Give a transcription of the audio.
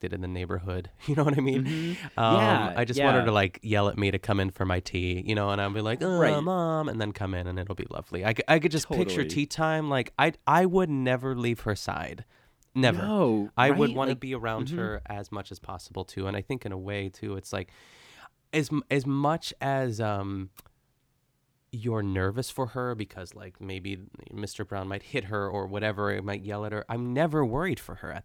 in the neighborhood. You know what I mean? Mm-hmm. Um, yeah. I just yeah. want her to like yell at me to come in for my tea, you know, and I'll be like, right, oh, mom, and then come in and it'll be lovely. I, I could just totally. picture tea time like I I would never leave her side, never. No, I right? would want to like, be around mm-hmm. her as much as possible too, and I think in a way too, it's like. As, as much as um, you're nervous for her because, like, maybe Mr. Brown might hit her or whatever, or it might yell at her. I'm never worried for her